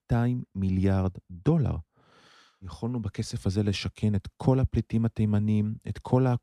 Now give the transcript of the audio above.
מיליארד דולר. יכולנו בכסף הזה לשכן את כל הפליטים התימנים, את כל